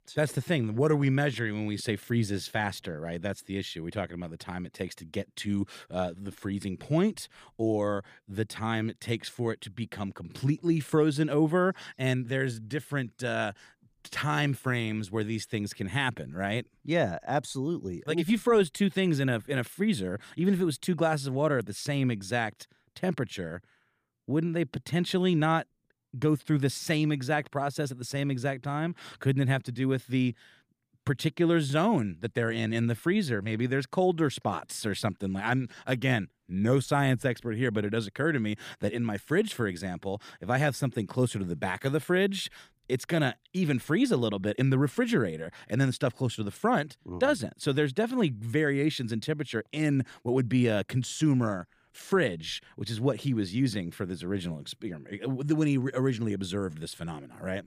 that's the thing what are we measuring when we say freezes faster right that's the issue we're talking about the time it takes to get to uh, the freezing point or the time it takes for it to become completely frozen over and there's different uh, time frames where these things can happen right yeah absolutely like I mean, if you froze two things in a in a freezer even if it was two glasses of water at the same exact temperature wouldn't they potentially not go through the same exact process at the same exact time couldn't it have to do with the particular zone that they're in in the freezer maybe there's colder spots or something like i'm again no science expert here but it does occur to me that in my fridge for example if i have something closer to the back of the fridge it's gonna even freeze a little bit in the refrigerator and then the stuff closer to the front Ooh. doesn't so there's definitely variations in temperature in what would be a consumer fridge which is what he was using for this original experiment when he originally observed this phenomenon right